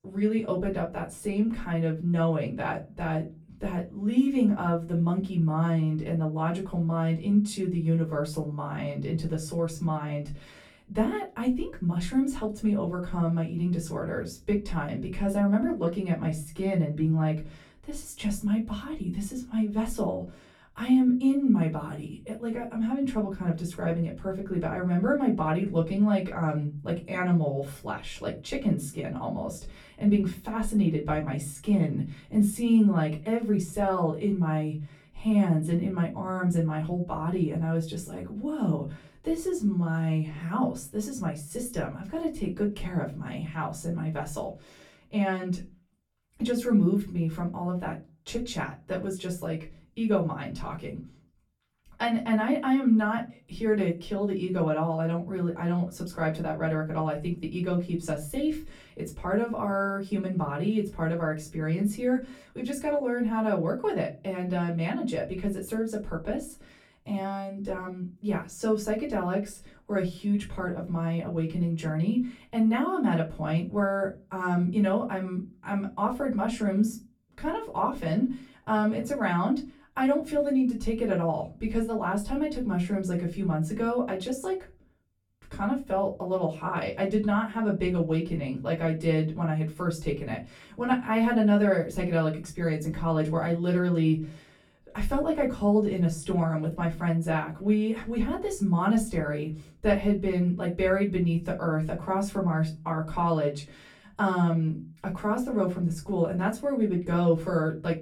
really opened up that same kind of knowing that that that leaving of the monkey mind and the logical mind into the universal mind into the source mind. That I think mushrooms helped me overcome my eating disorders big time because I remember looking at my skin and being like, This is just my body. This is my vessel. I am in my body. It, like, I, I'm having trouble kind of describing it perfectly, but I remember my body looking like, um, like animal flesh, like chicken skin almost, and being fascinated by my skin and seeing like every cell in my. Hands and in my arms and my whole body. And I was just like, whoa, this is my house. This is my system. I've got to take good care of my house and my vessel. And it just removed me from all of that chit chat that was just like ego mind talking and, and I, I am not here to kill the ego at all i don't really i don't subscribe to that rhetoric at all i think the ego keeps us safe it's part of our human body it's part of our experience here we've just got to learn how to work with it and uh, manage it because it serves a purpose and um, yeah so psychedelics were a huge part of my awakening journey and now i'm at a point where um, you know i'm i'm offered mushrooms kind of often um, it's around I don't feel the need to take it at all because the last time I took mushrooms like a few months ago, I just like kind of felt a little high. I did not have a big awakening like I did when I had first taken it. When I had another psychedelic experience in college where I literally, I felt like I called in a storm with my friend Zach. We, we had this monastery that had been like buried beneath the earth across from our, our college. Um, Across the road from the school. And that's where we would go for,